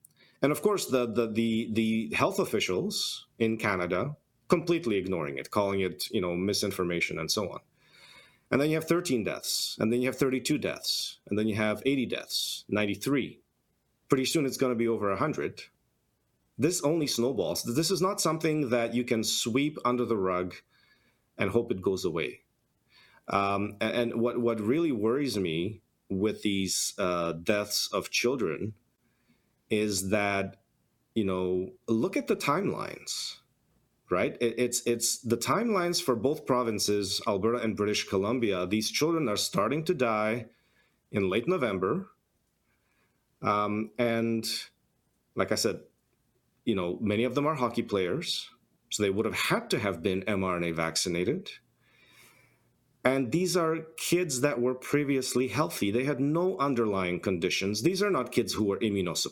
and of course, the, the the the health officials in Canada completely ignoring it, calling it you know misinformation and so on. And then you have thirteen deaths, and then you have thirty-two deaths, and then you have eighty deaths, ninety-three. Pretty soon, it's going to be over hundred. This only snowballs. This is not something that you can sweep under the rug and hope it goes away. Um, and, and what what really worries me with these uh, deaths of children is that, you know, look at the timelines, right? It, it's it's the timelines for both provinces, Alberta and British Columbia. These children are starting to die in late November. Um, and like i said, you know, many of them are hockey players. so they would have had to have been mrna vaccinated. and these are kids that were previously healthy. they had no underlying conditions. these are not kids who were